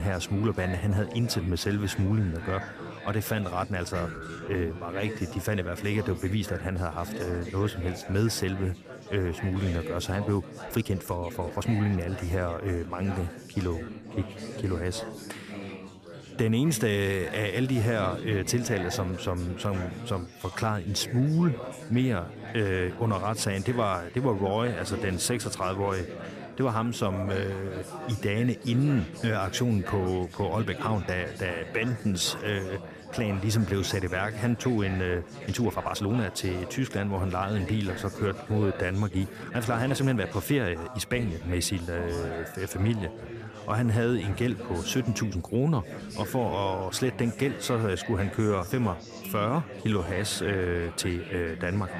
her smuglerbande. Han havde intet med selve smuglingen at gøre, og det fandt retten altså, øh, var rigtigt, de fandt i hvert fald ikke, at det var bevist, at han havde haft øh, noget som helst med selve øh, smuglingen at gøre, så han blev frikendt for, for, for smuglingen af alle de her øh, mange kilo has. Den eneste af alle de her øh, tiltalte, som, som, som, som forklarede en smule mere under retssagen, det var, det var Roy, altså den 36-årige. Det var ham, som øh, i dagene inden øh, aktionen på, på Aalbæk Havn, da, da bandens øh, plan ligesom blev sat i værk. Han tog en øh, en tur fra Barcelona til Tyskland, hvor han lejede en bil og så kørte mod Danmark i. Og han, forklare, at han har simpelthen været på ferie i Spanien med sin øh, familie. Og han havde en gæld på 17.000 kroner. Og for at slette den gæld, så øh, skulle han køre 5... 40 kilo has øh, til øh, Danmark.